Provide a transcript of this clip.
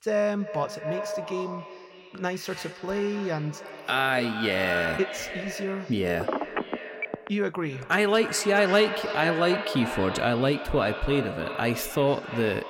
them, but it makes the game nicer to play. And uh, yeah, it's easier. Yeah. You agree? I like, see, I like, I like Keyforge. I liked what I played of it. I thought that